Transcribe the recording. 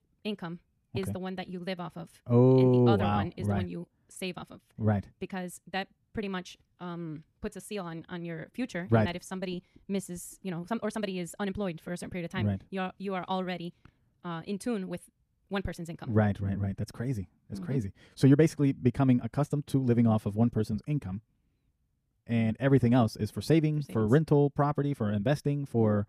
income. Okay. Is the one that you live off of, Oh, and the other wow. one is right. the one you save off of, right? Because that pretty much um, puts a seal on on your future. Right. That if somebody misses, you know, some or somebody is unemployed for a certain period of time, right. You are you are already uh, in tune with one person's income. Right, right, right. That's crazy. It's mm-hmm. crazy. so you're basically becoming accustomed to living off of one person's income and everything else is for, saving, for savings for rental property for investing for